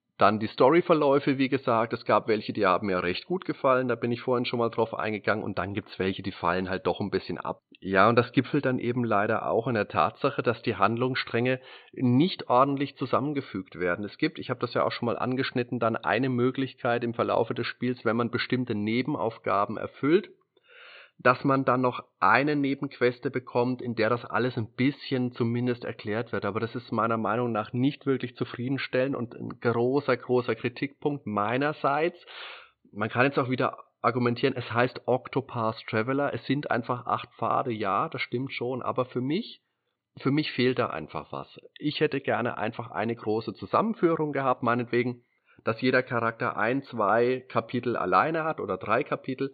Dann die Storyverläufe, wie gesagt. Es gab welche, die haben mir recht gut gefallen. Da bin ich vorhin schon mal drauf eingegangen. Und dann gibt's welche, die fallen halt doch ein bisschen ab. Ja, und das gipfelt dann eben leider auch in der Tatsache, dass die Handlungsstränge nicht ordentlich zusammengefügt werden. Es gibt, ich habe das ja auch schon mal angeschnitten, dann eine Möglichkeit im Verlauf des Spiels, wenn man bestimmte Nebenaufgaben erfüllt, dass man dann noch eine Nebenqueste bekommt, in der das alles ein bisschen zumindest erklärt wird. Aber das ist meiner Meinung nach nicht wirklich zufriedenstellend und ein großer, großer Kritikpunkt meinerseits. Man kann jetzt auch wieder... Argumentieren, es heißt Octopath Traveler, es sind einfach acht Pfade, ja, das stimmt schon, aber für mich, für mich fehlt da einfach was. Ich hätte gerne einfach eine große Zusammenführung gehabt, meinetwegen, dass jeder Charakter ein, zwei Kapitel alleine hat oder drei Kapitel